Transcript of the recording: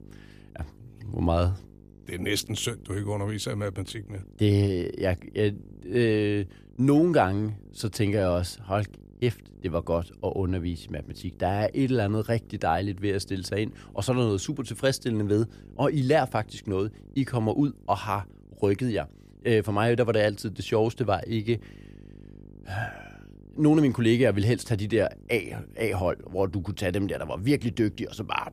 hvor ja, meget... Det er næsten synd, du ikke underviser i matematik med. Det, jeg, jeg, øh, nogle gange, så tænker jeg også, hold kæft, det var godt at undervise i matematik. Der er et eller andet rigtig dejligt ved at stille sig ind, og så er der noget super tilfredsstillende ved, og I lærer faktisk noget. I kommer ud og har rykket jer. Ja for mig der var det altid det sjoveste, var ikke... Nogle af mine kollegaer ville helst have de der A-hold, hvor du kunne tage dem der, der var virkelig dygtige, og så bare